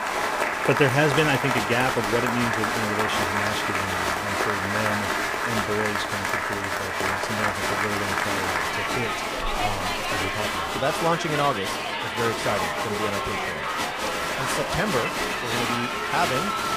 but there has been i think a gap of what it means with, in relation to masculinity and for men and boys coming through purity culture and that's something i think we're really going to try to, to hit um, as we talk about so that. that's launching in august it's very exciting going to be on our patreon in september we're going to be having